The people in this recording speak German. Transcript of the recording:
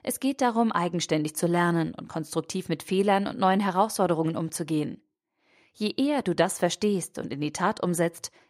Es geht darum, eigenständig zu lernen und konstruktiv mit Fehlern und neuen Herausforderungen umzugehen. Je eher du das verstehst und in die Tat umsetzt,